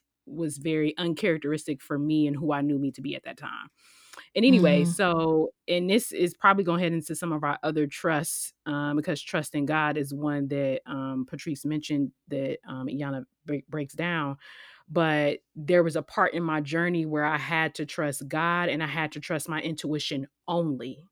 was very uncharacteristic for me and who I knew me to be at that time. And anyway, mm-hmm. so, and this is probably going to head into some of our other trusts um, because trust in God is one that um, Patrice mentioned that um, Iana break, breaks down. But there was a part in my journey where I had to trust God and I had to trust my intuition only